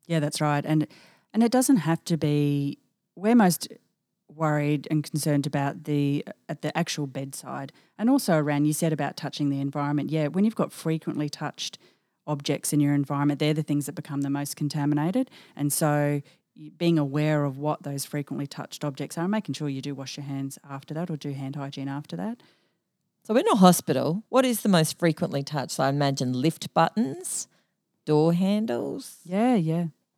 Yeah, that's right. And, and it doesn't have to be. we're most worried and concerned about the at the actual bedside and also around you said about touching the environment yeah when you've got frequently touched objects in your environment they're the things that become the most contaminated and so being aware of what those frequently touched objects are and making sure you do wash your hands after that or do hand hygiene after that so in a hospital what is the most frequently touched i imagine lift buttons door handles yeah yeah